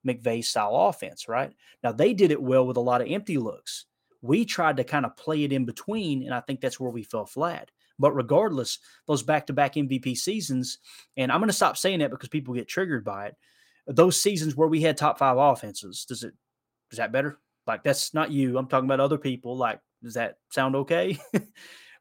McVay style offense, right? Now they did it well with a lot of empty looks. We tried to kind of play it in between, and I think that's where we fell flat. But regardless, those back to back MVP seasons, and I'm going to stop saying that because people get triggered by it. Those seasons where we had top five offenses, does it, is that better? Like, that's not you. I'm talking about other people. Like, does that sound okay?